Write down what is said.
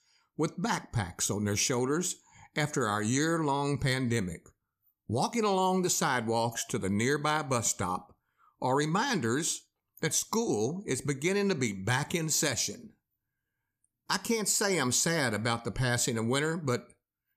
with backpacks on their shoulders after our year-long pandemic, walking along the sidewalks to the nearby bus stop, are reminders that school is beginning to be back in session. I can't say I'm sad about the passing of winter, but,